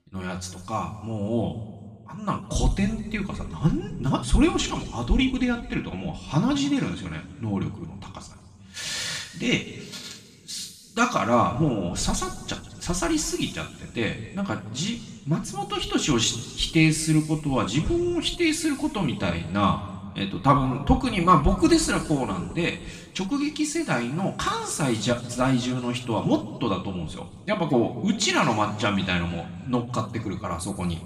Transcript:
のやつとか、もう、あんなん古典っていうかさなんな、それをしかもアドリブでやってるとかもう鼻血出るんですよね、能力の高さに。で、だから、もう、刺さっちゃ、刺さりすぎちゃってて、なんか、じ、松本人志をし否定することは、自分を否定することみたいな、えっ、ー、と、多分、特に、まあ、僕ですらこうなんで、直撃世代の関西じゃ在住の人はもっとだと思うんですよ。やっぱこう、うちらのまっちゃんみたいのも乗っかってくるから、そこに